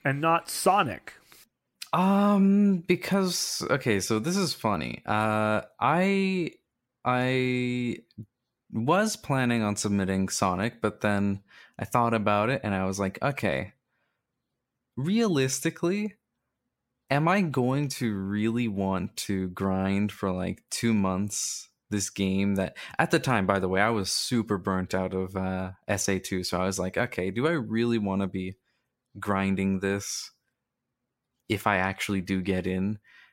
and not sonic um because okay so this is funny uh i i was planning on submitting sonic but then i thought about it and i was like okay realistically am i going to really want to grind for like two months this game that at the time by the way i was super burnt out of uh sa2 so i was like okay do i really want to be grinding this if I actually do get in